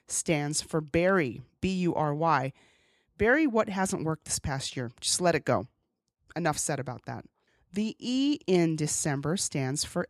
stands for bury, B U R Y. Bury what hasn't worked this past year. Just let it go. Enough said about that. The E in December stands for